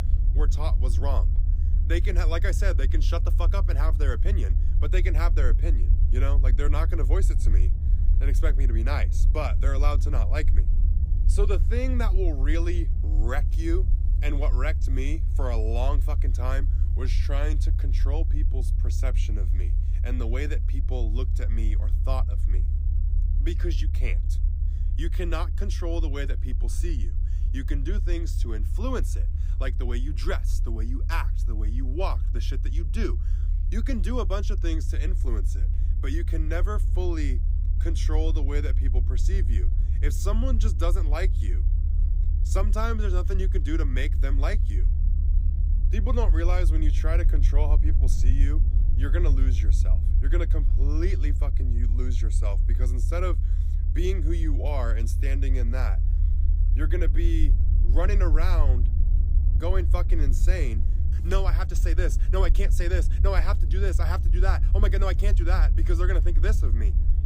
were taught was wrong. They can ha- like I said, they can shut the fuck up and have their opinion, but they can have their opinion, you know? Like they're not going to voice it to me. And expect me to be nice, but they're allowed to not like me. So the thing that will really wreck you and what wrecked me for a long fucking time was trying to control people's perception of me and the way that people looked at me or thought of me. Because you can't. You cannot control the way that people see you. You can do things to influence it, like the way you dress, the way you act, the way you walk, the shit that you do. You can do a bunch of things to influence it, but you can never fully control the way that people perceive you. If someone just doesn't like you, sometimes there's nothing you can do to make them like you. People don't realize when you try to control how people see you, you're gonna lose yourself. You're gonna completely fucking you lose yourself because instead of being who you are and standing in that, you're gonna be running around going fucking insane. No, I have to say this. No, I can't say this. No, I have to do this. I have to do that. Oh my god, no, I can't do that because they're gonna think this of me.